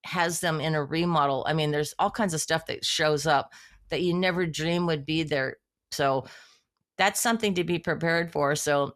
has them in a remodel i mean there's all kinds of stuff that shows up that you never dream would be there so that's something to be prepared for so